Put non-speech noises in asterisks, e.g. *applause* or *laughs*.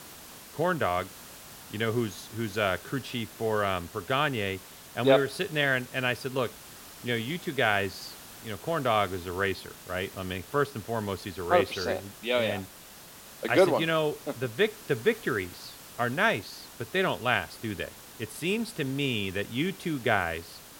corndog you know who's who's a uh, crew chief for um for gagne and yep. we were sitting there and, and i said look you know you two guys you know corndog is a racer, right? I mean, first and foremost, he's a racer. 100%. Yeah and yeah. A good I said, one. you know, *laughs* the vic- the victories are nice, but they don't last, do they? It seems to me that you two guys